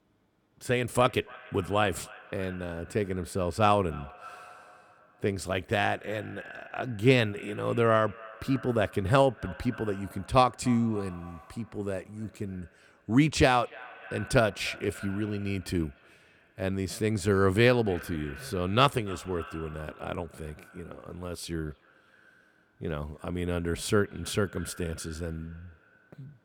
saying fuck it with life and uh, taking themselves out and things like that. And again, you know, there are people that can help and people that you can talk to and people that you can reach out and touch if you really need to. And these things are available to you. So nothing is worth doing that, I don't think, you know, unless you're, you know, I mean, under certain circumstances and